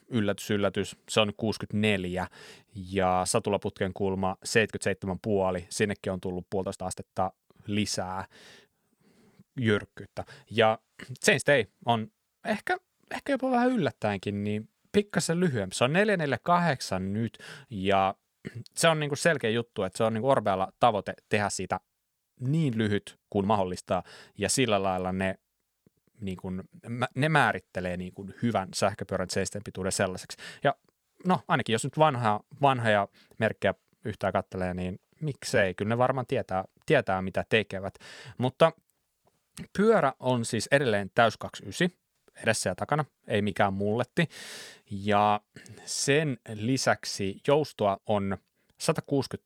yllätys, yllätys, se on 64 ja satulaputken kulma 77,5, sinnekin on tullut puolitoista astetta lisää jyrkkyyttä. Ja Chainstay on ehkä Ehkä jopa vähän yllättäenkin, niin pikkasen lyhyempi. Se on 448 nyt ja se on niinku selkeä juttu, että se on niinku Orbealla tavoite tehdä siitä niin lyhyt kuin mahdollista ja sillä lailla ne, niinku, ne määrittelee niinku hyvän sähköpyörän seistenpituuden sellaiseksi. Ja no, ainakin jos nyt vanhaa vanha merkkiä yhtään kattelee, niin miksei, kyllä ne varmaan tietää, tietää mitä tekevät. Mutta pyörä on siis edelleen täys 29 edessä ja takana, ei mikään mulletti. Ja sen lisäksi joustoa on